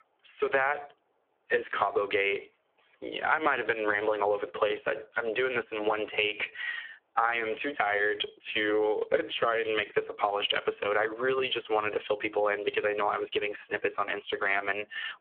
so that is Cabo Gate. Yeah, I might have been rambling all over the place. I I'm doing this in one take. I am too tired to try and make this a polished episode. I really just wanted to fill people in because I know I was giving snippets on Instagram and